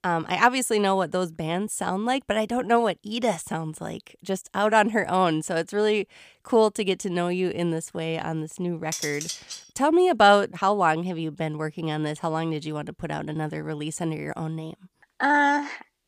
um, I obviously know what those bands sound like, but I don't know what Ida sounds like just out on her own. So it's really cool to get to know you in this way on this new record. Tell me about how long have you been working on this? How long did you want to put out another release under your own name?